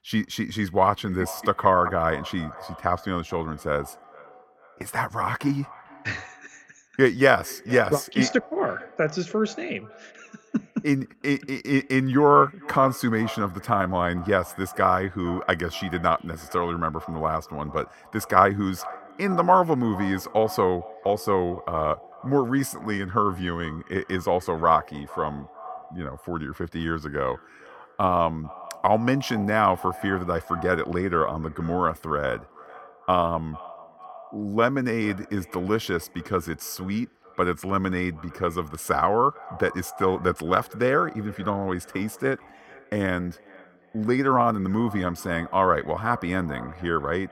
she, she she's watching this Stacar guy and she she taps me on the shoulder and says, Is that Rocky? yes, yes, he's car that's his first name. in, in, in in your consummation of the timeline yes this guy who i guess she did not necessarily remember from the last one but this guy who's in the marvel movies also also uh more recently in her viewing it, is also rocky from you know 40 or 50 years ago um i'll mention now for fear that i forget it later on the gamora thread um lemonade is delicious because it's sweet but it's lemonade because of the sour that is still that's left there, even if you don't always taste it. And later on in the movie, I'm saying, "All right, well, happy ending here, right?"